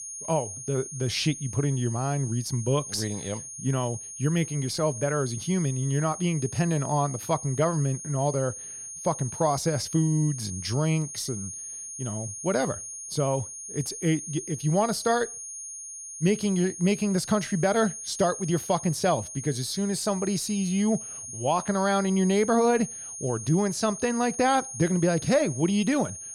Oh, the the shit you put into your mind. Read some books. Reading, yep. You know, you're making yourself better as a human, and you're not being dependent on the fucking government and all their fucking processed foods and drinks and you know whatever. So it's it, if you want to start making your making this country better start with your fucking self because as soon as somebody sees you walking around in your neighborhood or doing something like that they're going to be like, "Hey, what are you doing?"